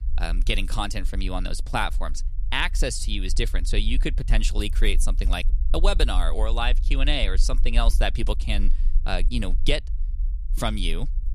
um, getting content from you on those platforms access to you is different so you could potentially create something like a webinar or a live Q&A or something else that people can uh, you know get from you